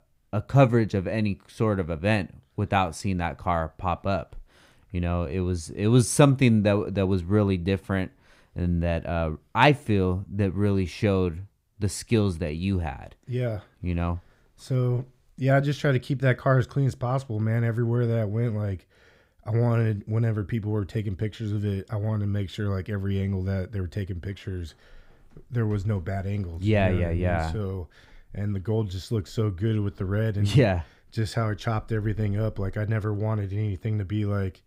a coverage of any sort of event without seeing that car pop up you know it was it was something that that was really different and that uh i feel that really showed the skills that you had, yeah, you know. So yeah, I just try to keep that car as clean as possible, man. Everywhere that I went, like I wanted. Whenever people were taking pictures of it, I wanted to make sure like every angle that they were taking pictures, there was no bad angles. Yeah, you know yeah, I mean? yeah. So, and the gold just looks so good with the red, and yeah. just how I chopped everything up. Like I never wanted anything to be like,